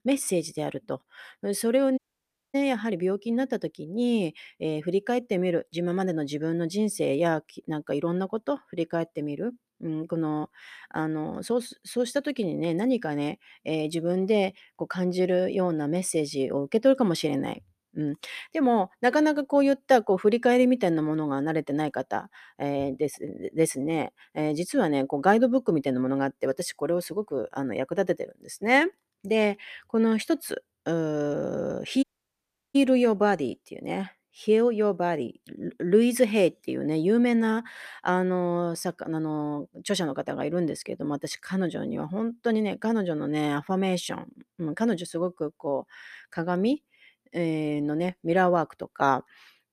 メッセージであると、それをね、やはり病気になった時に、えー、振り返ってみる、今までの自分の人生や、なんかいろんなこと、を振り返ってみる、うんこのあのそう、そうした時にね、何かね、えー、自分でこう感じるようなメッセージを受け取るかもしれない。うん、でもなかなかこういったこう振り返りみたいなものが慣れてない方、えー、で,すですね。えー、実はねこう、ガイドブックみたいなものがあって私これをすごくあの役立ててるんですね。で、この一つ、h e ル l Your Body っていうね、Heel Your Body、ルイズ・ヘイっていうね、有名な著者の方がいるんですけども、私彼女には本当にね、彼女のね、アファメーション、彼女すごくこう、鏡えーのね、ミラーワークとか